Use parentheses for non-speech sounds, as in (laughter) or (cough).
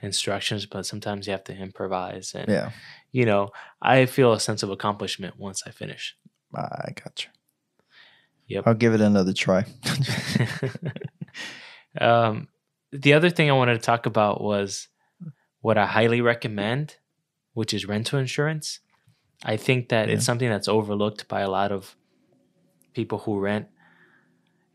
instructions, but sometimes you have to improvise. And, yeah. You know, I feel a sense of accomplishment once I finish. I got you. Yep. I'll give it another try. (laughs) (laughs) um, the other thing I wanted to talk about was what I highly recommend. Which is rental insurance. I think that yeah. it's something that's overlooked by a lot of people who rent.